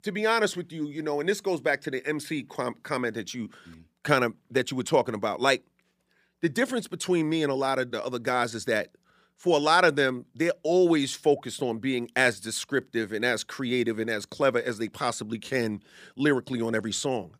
to be honest with you you know and this goes back to the mc com- comment that you mm. kind of that you were talking about like the difference between me and a lot of the other guys is that for a lot of them, they're always focused on being as descriptive and as creative and as clever as they possibly can lyrically on every song.